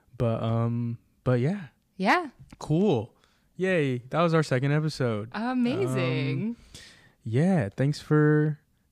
But um but yeah. Yeah. Cool. Yay. That was our second episode. Amazing. Um, yeah, thanks for